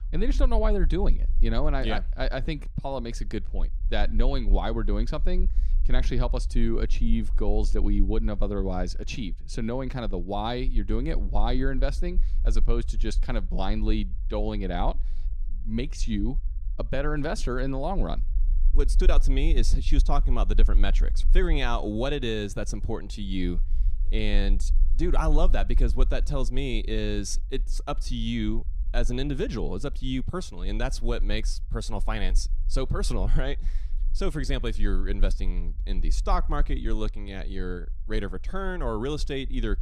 and they just don't know why they're doing it. You know, and I, yeah. I I think Paula makes a good point that knowing why we're doing something can actually help us to achieve goals that we wouldn't have otherwise achieved. So knowing kind of the why you're doing it, why you're investing, as opposed to just kind of blindly doling it out, makes you a better investor in the long run. What stood out to me is she was talking about the different metrics, figuring out what it is that's important to you, and Dude, I love that because what that tells me is it's up to you as an individual. It's up to you personally. And that's what makes personal finance so personal, right? So, for example, if you're investing in the stock market, you're looking at your rate of return or real estate, either